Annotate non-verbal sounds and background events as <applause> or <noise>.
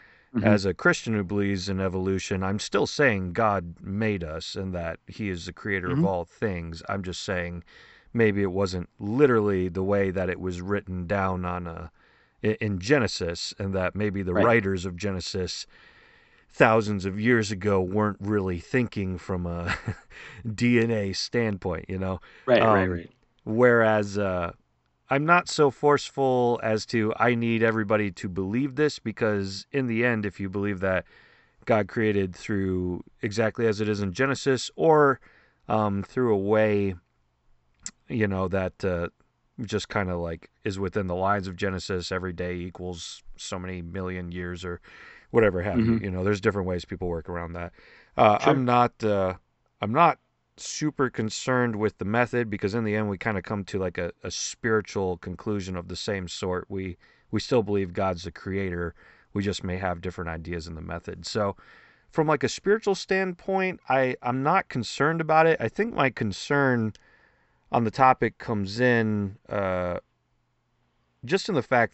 as a Christian who believes in evolution, I'm still saying God made us and that He is the creator mm-hmm. of all things. I'm just saying maybe it wasn't literally the way that it was written down on a, in Genesis, and that maybe the right. writers of Genesis thousands of years ago weren't really thinking from a <laughs> dna standpoint you know right um, right right whereas uh i'm not so forceful as to i need everybody to believe this because in the end if you believe that god created through exactly as it is in genesis or um through a way you know that uh, just kind of like is within the lines of genesis every day equals so many million years or Whatever happened, mm-hmm. you know there's different ways people work around that. Uh, sure. I'm not uh, I'm not super concerned with the method because in the end we kind of come to like a, a spiritual conclusion of the same sort. we we still believe God's the creator. We just may have different ideas in the method. So from like a spiritual standpoint i I'm not concerned about it. I think my concern on the topic comes in uh, just in the